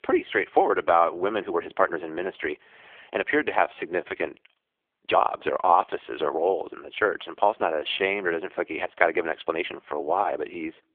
pretty straightforward about women who were his partners in ministry and appeared to have significant jobs or offices or roles in the church. And Paul's not ashamed or doesn't feel like he's got to give an explanation for why, but he's